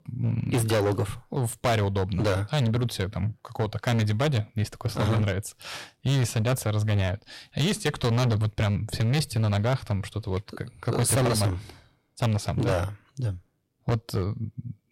Из диалогов. В паре удобно. Да. А, они берут себе там, какого-то комеди-баде, есть такое слово, ага. нравится. И садятся, разгоняют. А есть те, кто надо вот прям все вместе на ногах, там что-то вот... какой-то сам на сам. сам на сам. Да. да. да. Вот.